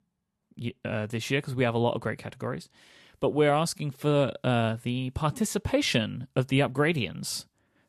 uh, this year because we have a lot of great categories, but we're asking for uh, the participation of the Upgradians